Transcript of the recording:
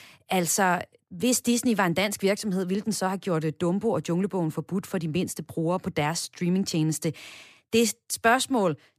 Altså, hvis Disney var en dansk virksomhed, ville den så have gjort Dumbo og Junglebogen forbudt for de mindste brugere på deres streamingtjeneste. Det spørgsmål,